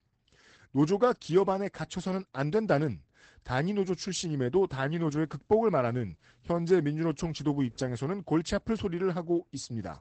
노조가 기업 안에 갇혀서는 안 된다는 다니노조 출신임에도 다니노조의 극복을 말하는 현재 민주노총 지도부 입장에서는 골치 아플 소리를 하고 있습니다.